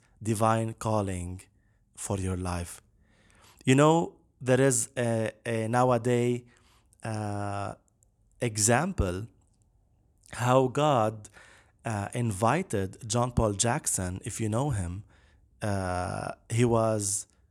divine calling for your life. You know there is a, a nowadays uh, example how god uh, invited john paul jackson if you know him uh, he was